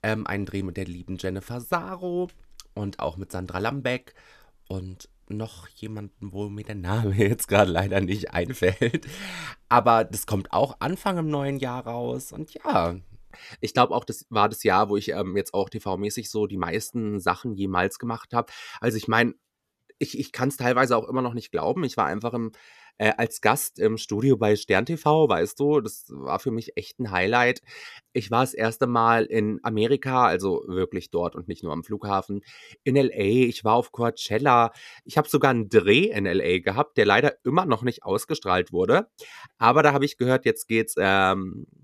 ähm, einen Dreh mit der lieben Jennifer Saro und auch mit Sandra Lambeck und noch jemanden, wo mir der Name jetzt gerade leider nicht einfällt. Aber das kommt auch Anfang im neuen Jahr raus. Und ja, ich glaube auch, das war das Jahr, wo ich ähm, jetzt auch TV-mäßig so die meisten Sachen jemals gemacht habe. Also ich meine, ich, ich kann es teilweise auch immer noch nicht glauben. Ich war einfach im. Äh, als Gast im Studio bei Stern TV, weißt du, das war für mich echt ein Highlight. Ich war das erste Mal in Amerika, also wirklich dort und nicht nur am Flughafen in LA. Ich war auf Coachella. Ich habe sogar einen Dreh in LA gehabt, der leider immer noch nicht ausgestrahlt wurde. Aber da habe ich gehört, jetzt geht's. Ähm